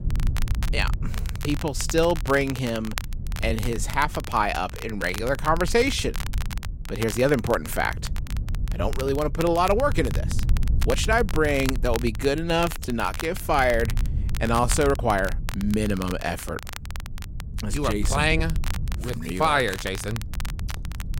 Yeah. People still bring him and his half a pie up in regular conversation. But here's the other important fact I don't really want to put a lot of work into this. What should I bring that will be good enough to not get fired, and also require minimum effort? That's you are Jason playing with fire, Jason.